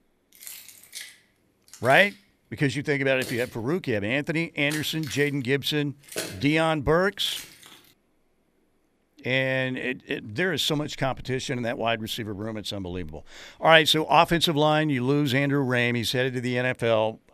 right because you think about it if you have farouk you have anthony anderson jaden gibson dion burks and it, it, there is so much competition in that wide receiver room, it's unbelievable. All right, so offensive line, you lose Andrew Rame. He's headed to the NFL. Uh,